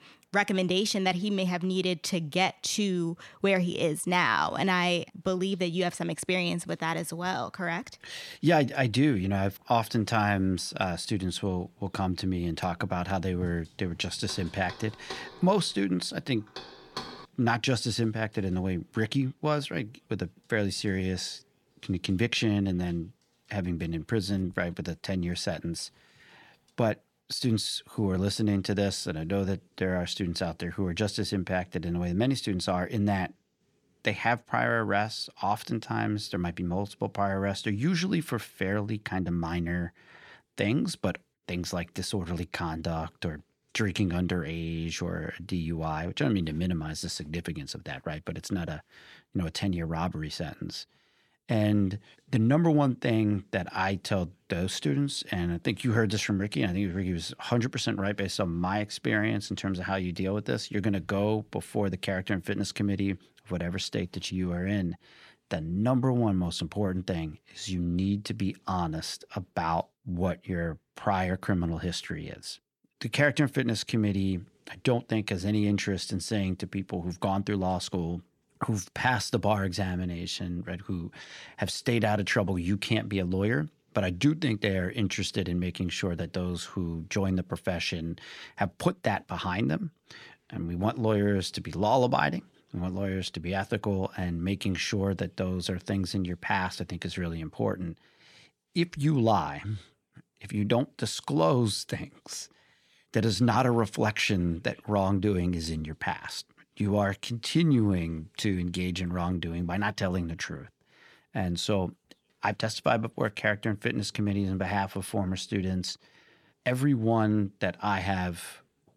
recommendation that he may have needed to get to where he is now and i believe that you have some experience with that as well correct yeah i, I do you know i've oftentimes uh, students will will come to me and talk about how they were they were justice impacted most students i think not just as impacted in the way ricky was right with a fairly serious con- conviction and then having been imprisoned right with a 10 year sentence but Students who are listening to this, and I know that there are students out there who are just as impacted in the way that many students are, in that they have prior arrests. Oftentimes, there might be multiple prior arrests. They're usually for fairly kind of minor things, but things like disorderly conduct or drinking underage or DUI. Which I don't mean to minimize the significance of that, right? But it's not a, you know, a ten-year robbery sentence. And the number one thing that I tell those students, and I think you heard this from Ricky, and I think Ricky was 100% right based on my experience in terms of how you deal with this, you're going to go before the Character and Fitness Committee of whatever state that you are in. The number one most important thing is you need to be honest about what your prior criminal history is. The Character and Fitness Committee, I don't think, has any interest in saying to people who've gone through law school, Who've passed the bar examination, right, who have stayed out of trouble, you can't be a lawyer. But I do think they're interested in making sure that those who join the profession have put that behind them. And we want lawyers to be law abiding. We want lawyers to be ethical. And making sure that those are things in your past, I think, is really important. If you lie, if you don't disclose things, that is not a reflection that wrongdoing is in your past. You are continuing to engage in wrongdoing by not telling the truth. And so I've testified before character and fitness committees on behalf of former students. Everyone that I have